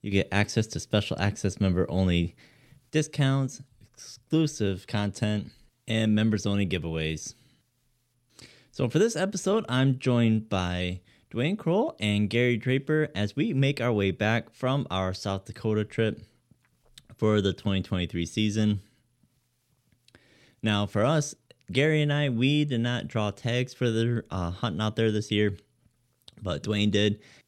You get access to special access member-only discounts, exclusive content, and members-only giveaways. So for this episode, I'm joined by... Dwayne Kroll and Gary Draper, as we make our way back from our South Dakota trip for the 2023 season. Now, for us, Gary and I, we did not draw tags for the uh, hunting out there this year, but Dwayne did.